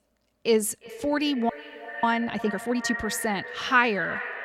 is 41, I think, or 42% higher